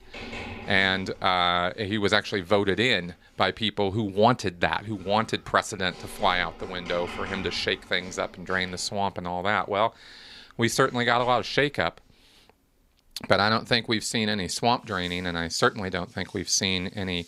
And uh, he was actually voted in by people who wanted that, who wanted precedent to fly out the window for him to shake things up and drain the swamp and all that. Well, we certainly got a lot of shakeup, but I don't think we've seen any swamp draining, and I certainly don't think we've seen any.